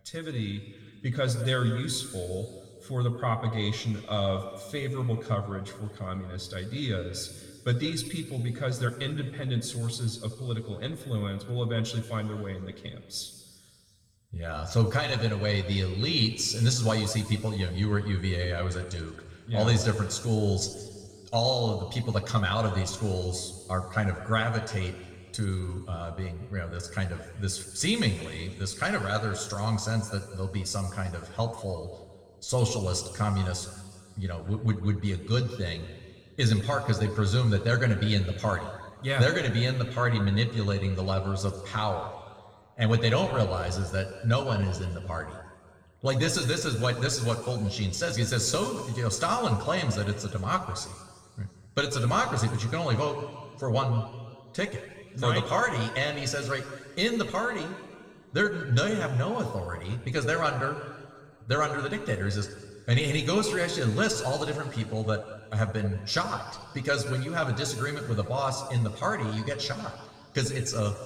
because they're useful for the propagation of favorable coverage for communist ideas. But these people, because they're independent sources of political influence, will eventually find their way in the camps yeah so kind of in a way, the elites, and this is why you see people, you know, you were at UVA, I was at Duke, yeah. all these different schools, all of the people that come out of these schools are kind of gravitate to uh, being you know this kind of this seemingly, this kind of rather strong sense that there'll be some kind of helpful socialist communist, you know w- would would be a good thing is in part because they presume that they're going to be in the party. Yeah, they're going to be in the party manipulating the levers of power. And what they don't realize is that no one is in the party. Like this is this is what this is what Fulton Sheen says. He says so. you know, Stalin claims that it's a democracy, right? but it's a democracy. But you can only vote for one ticket for right. the party. And he says, right in the party, they're, they have no authority because they're under they're under the dictators. And, and he goes through he actually lists all the different people that have been shot because when you have a disagreement with a boss in the party, you get shot because it's a